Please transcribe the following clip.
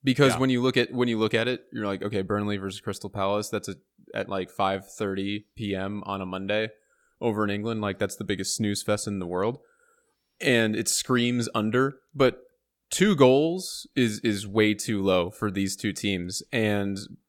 because yeah. when you look at when you look at it, you're like, okay, Burnley versus Crystal Palace. That's a, at like five thirty p.m. on a Monday over in England. Like that's the biggest snooze fest in the world, and it screams under. But two goals is is way too low for these two teams, and